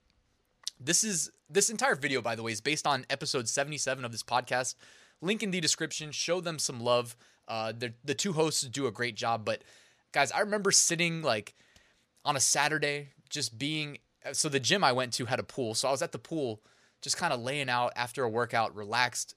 This is this entire video by the way is based on episode 77 of this podcast. Link in the description, show them some love. Uh the the two hosts do a great job, but guys, I remember sitting like on a Saturday just being so the gym I went to had a pool. So I was at the pool just kind of laying out after a workout relaxed